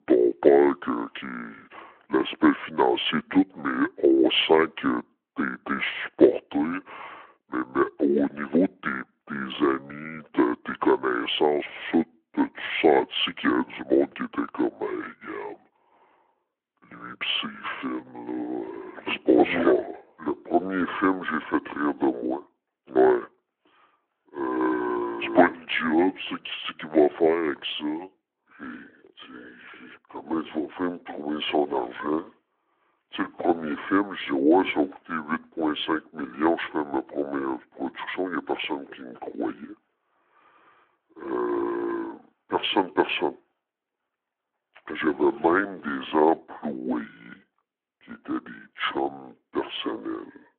ton père, que, que, l'aspect financier, tout, mais on sent que tu été supporté. Mais, mais au niveau de tes, tes amis, tes connaissances, tout tu sentis qu'il y a du monde qui était comme oh, « Hey, lui pis ses films, là, euh, il se premier, Le premier film, j'ai fait rire de moi. Ouais. Euh... C'est pas une job, ce Qui c'est qui va faire avec ça? Et, comment ils vont faire me trouver son argent? T'sais, le premier film, je disais, ça a coûté 8,5 millions. Je fais ma première production. Il n'y a personne qui me croyait. Euh, personne, personne. J'avais même des employés qui étaient des chums personnels